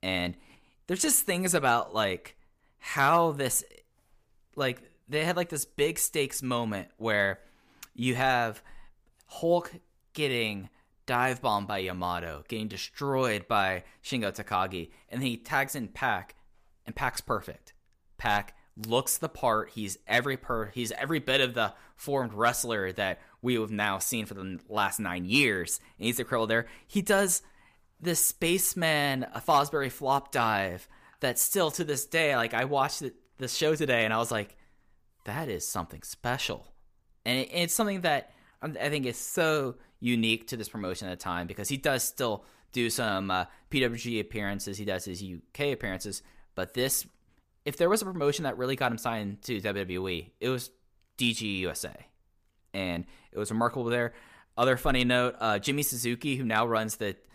And there's just things about like how this, like they had like this big stakes moment where you have Hulk getting dive bombed by Yamato, getting destroyed by Shingo Takagi, and then he tags in Pack. And Pac's perfect. Pac looks the part. He's every per- He's every bit of the formed wrestler that we have now seen for the last nine years. And he's the curl There he does this spaceman a Fosbury flop dive that still to this day, like I watched the, the show today, and I was like, that is something special, and, it, and it's something that I think is so unique to this promotion at the time because he does still do some uh, PWG appearances. He does his UK appearances. But this, if there was a promotion that really got him signed to WWE, it was DG USA. And it was remarkable there. Other funny note, uh, Jimmy Suzuki, who now runs the,